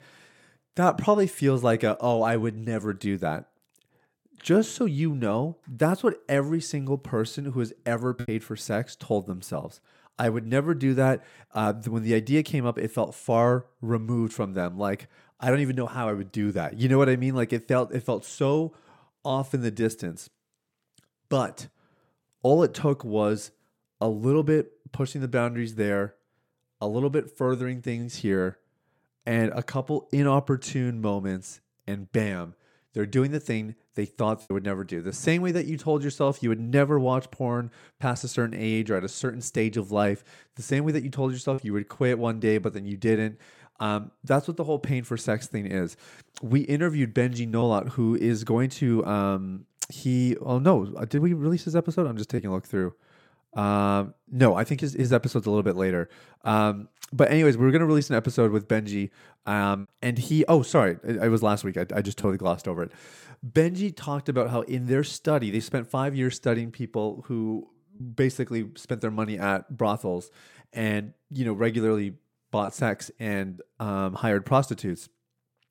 That probably feels like a oh, I would never do that. Just so you know that's what every single person who has ever paid for sex told themselves. I would never do that. Uh, when the idea came up, it felt far removed from them. like I don't even know how I would do that. You know what I mean? like it felt it felt so off in the distance. but all it took was a little bit pushing the boundaries there, a little bit furthering things here and a couple inopportune moments and bam they're doing the thing they thought they would never do the same way that you told yourself you would never watch porn past a certain age or at a certain stage of life the same way that you told yourself you would quit one day but then you didn't um, that's what the whole pain for sex thing is we interviewed benji nolot who is going to um, he oh no did we release this episode i'm just taking a look through um. No, I think his his episode's a little bit later. Um. But anyways, we're gonna release an episode with Benji. Um. And he. Oh, sorry. It, it was last week. I I just totally glossed over it. Benji talked about how in their study they spent five years studying people who basically spent their money at brothels and you know regularly bought sex and um, hired prostitutes